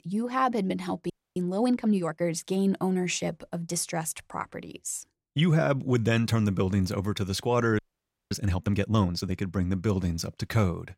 Uhab had been helping low income New Yorkers gain ownership of distressed properties. Uhab would then turn the buildings over to the squatters and help them get loans so they could bring the buildings up to code.